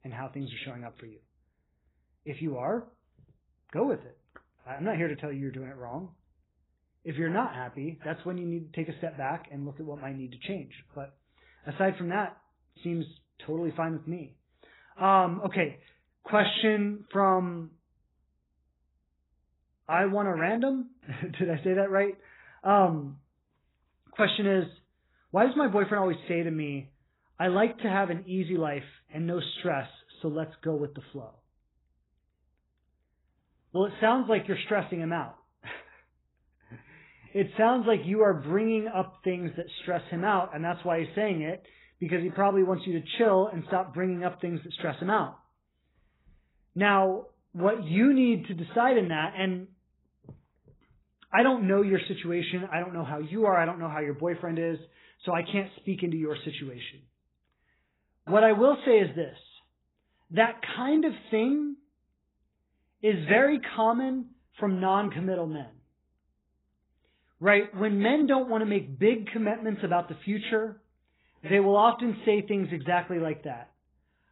and how things are showing up for you? If you are, go with it. I'm not here to tell you you're doing it wrong. If you're not happy, that's when you need to take a step back and look at what might need to change. But aside from that, it seems totally fine with me. Um, okay, question from I want a random. Did I say that right? Um, question is, why does my boyfriend always say to me, I like to have an easy life and no stress, so let's go with the flow? Well, it sounds like you're stressing him out. it sounds like you are bringing up things that stress him out. And that's why he's saying it, because he probably wants you to chill and stop bringing up things that stress him out. Now, what you need to decide in that, and I don't know your situation. I don't know how you are. I don't know how your boyfriend is. So I can't speak into your situation. What I will say is this that kind of thing is very common from non-committal men. Right, when men don't want to make big commitments about the future, they will often say things exactly like that.